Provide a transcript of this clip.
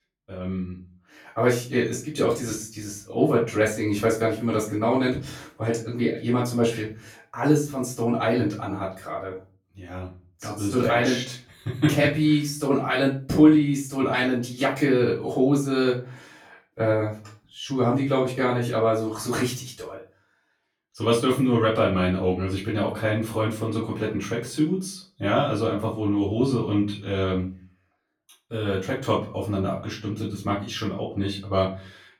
ähm, aber ich, es gibt ja auch dieses, dieses Overdressing, ich weiß gar nicht, wie man das genau nennt, wo halt irgendwie jemand zum Beispiel alles von Stone Island anhat gerade. Ja, double Stone bashed. Island. Cabby, Stone Island Pulli, Stone Island Jacke, Hose. Äh, Schuhe haben die, glaube ich, gar nicht, aber so, so richtig doll. Sowas dürfen nur Rapper in meinen Augen. Also, ich bin ja auch kein Freund von so kompletten Tracksuits. Ja, also einfach, wo nur Hose und. Äh äh, Tracktop aufeinander abgestimmt sind. Das mag ich schon auch nicht, aber